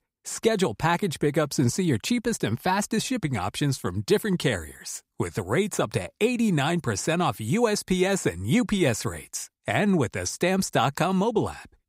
Schedule package pickups and see your cheapest and fastest shipping options from different carriers, with rates up to 89% off USPS and UPS rates. And with the Stamps.com mobile app,